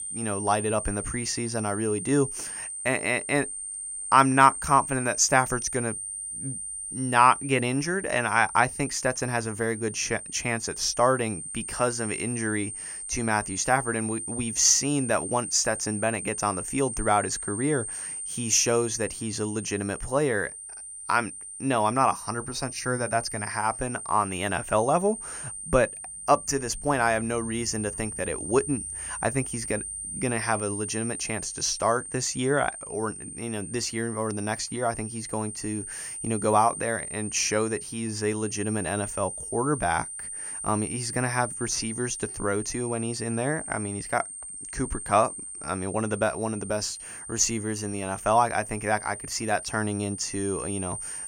you know, light it up in the preseason. I really do. And, and, and I'm not confident that Stafford's going to. Not get injured. And I, I think Stetson has a very good sh- chance at starting because of injury to Matthew Stafford. And we, we've seen that once Stetson Bennett gets on the field throughout his career, he shows that he's a legitimate player. I'm, no, I'm not 100% sure that that's going to happen on the NFL level. But up to this point, I have no reason to think that it wouldn't. I think he's going to. Gonna have a legitimate chance to start this year, or you know, this year or the next year. I think he's going to, you know, go out there and show that he's a legitimate NFL quarterback. Um, he's gonna have receivers to throw to when he's in there. I mean, he's got Cooper Cup. I mean, one of the best, one of the best receivers in the NFL. I, I think that I could see that turning into, you know